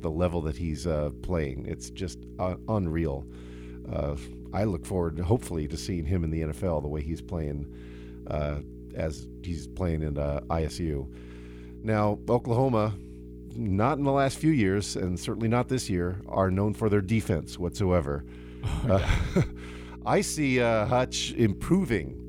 the level that he's uh, playing. It's just uh, unreal. Uh, I look forward, to hopefully, to seeing him in the NFL the way he's playing. Uh, as he's playing in uh, ISU. Now, Oklahoma, not in the last few years, and certainly not this year, are known for their defense whatsoever. Oh uh, I see uh, Hutch improving